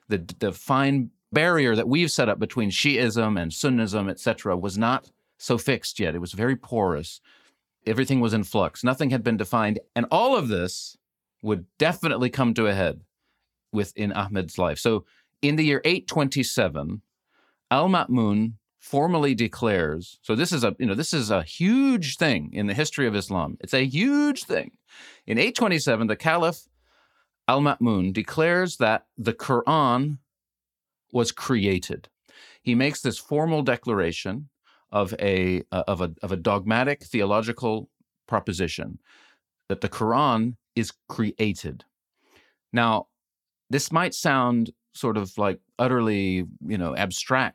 the the fine barrier that we've set up between shiism and sunnism etc was not so fixed yet it was very porous everything was in flux nothing had been defined and all of this would definitely come to a head within Ahmed's life. So, in the year 827, al mamun formally declares. So, this is a you know this is a huge thing in the history of Islam. It's a huge thing. In 827, the Caliph al mamun declares that the Quran was created. He makes this formal declaration of a uh, of a of a dogmatic theological proposition that the Quran. Is created. Now, this might sound sort of like utterly, you know,